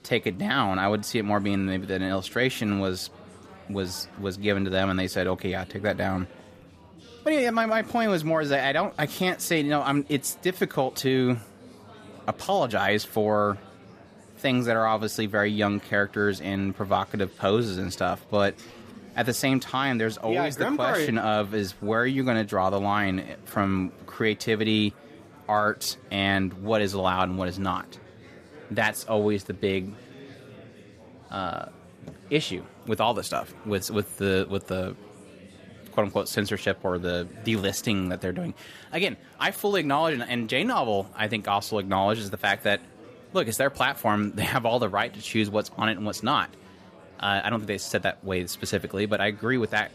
take it down. I would see it more being maybe that an illustration was was was given to them and they said, "Okay, yeah, I'll take that down." But yeah, my my point was more is that I don't, I can't say you no. Know, I'm. It's difficult to apologize for things that are obviously very young characters in provocative poses and stuff, but. At the same time, there's always yeah, the question party. of: Is where are you going to draw the line from creativity, art, and what is allowed and what is not? That's always the big uh, issue with all this stuff with with the with the quote unquote censorship or the delisting the that they're doing. Again, I fully acknowledge, and j novel I think also acknowledges the fact that look, it's their platform; they have all the right to choose what's on it and what's not. Uh, I don't think they said that way specifically, but I agree with that